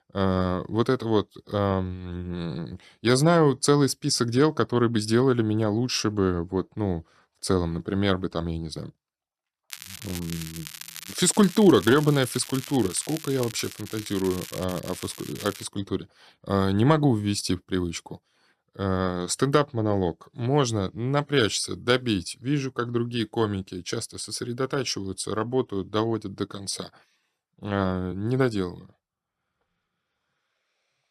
Вот это вот. Я знаю целый список дел, которые бы сделали меня лучше бы, вот, ну, в целом, например, бы там, я не знаю. Физкультура, гребаная физкультура. Сколько я вообще фантазирую о, о физкультуре? Не могу ввести в привычку. Стендап-монолог uh, можно напрячься, добить. Вижу, как другие комики часто сосредотачиваются, работают, доводят до конца. Uh, не доделываю.